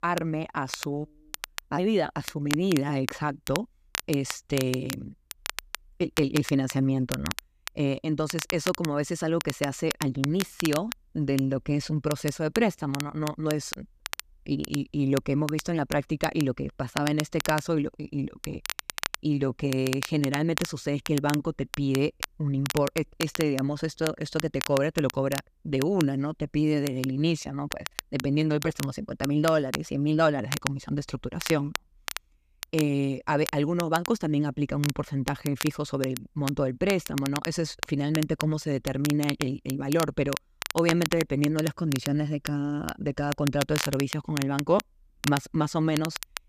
arme a su, a vida, a su medida exacto este, el, el, el financiamiento. ¿no? Eh, entonces, eso, como a veces, es algo que se hace al inicio de lo que es un proceso de préstamo. no, no, no es y, y, y lo que hemos visto en la práctica y lo que pasaba en este caso y lo, y, y lo que. Y lo que generalmente sucede es que el banco te pide un importe, este, digamos, esto, esto que te cobra, te lo cobra de una, ¿no? Te pide desde el inicio, ¿no? Pues dependiendo del préstamo, 50 mil dólares, 100 mil dólares de comisión de estructuración, eh, a, Algunos bancos también aplican un porcentaje fijo sobre el monto del préstamo, ¿no? Ese es finalmente cómo se determina el, el valor, pero obviamente dependiendo de las condiciones de cada, de cada contrato de servicios con el banco, más, más o menos...